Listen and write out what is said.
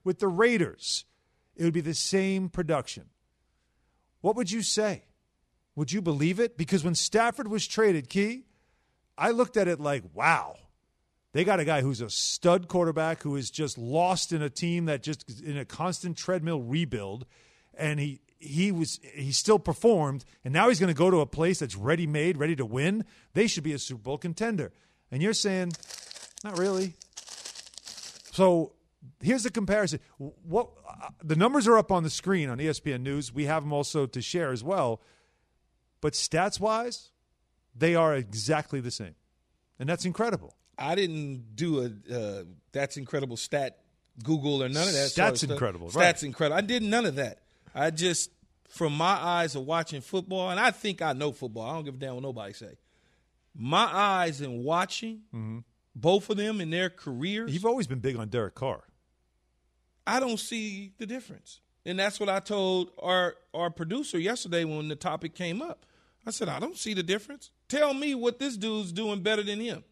with the raiders it would be the same production what would you say would you believe it because when stafford was traded key i looked at it like wow they got a guy who's a stud quarterback who is just lost in a team that just in a constant treadmill rebuild and he he was. He still performed, and now he's going to go to a place that's ready-made, ready to win. They should be a Super Bowl contender. And you're saying, not really. So here's the comparison. What uh, the numbers are up on the screen on ESPN News? We have them also to share as well. But stats-wise, they are exactly the same, and that's incredible. I didn't do a uh, that's incredible stat. Google or none of that. That's so incredible. That's right. incredible. I did none of that. I just, from my eyes of watching football, and I think I know football. I don't give a damn what nobody say. My eyes and watching mm-hmm. both of them in their career, You've always been big on Derek Carr. I don't see the difference. And that's what I told our, our producer yesterday when the topic came up. I said, I don't see the difference. Tell me what this dude's doing better than him.